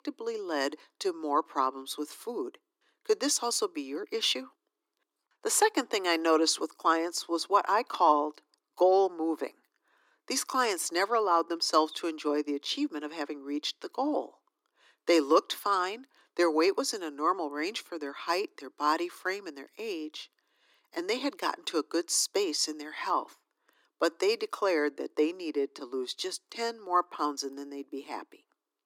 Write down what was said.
led to more problems with food. Could this also be your issue? The second thing I noticed with clients was what I called goal moving. These clients never allowed themselves to enjoy the achievement of having reached the goal. They looked fine, their weight was in a normal range for their height, their body frame, and their age, and they had gotten to a good space in their health. But they declared that they needed to lose just 10 more pounds and then they'd be happy.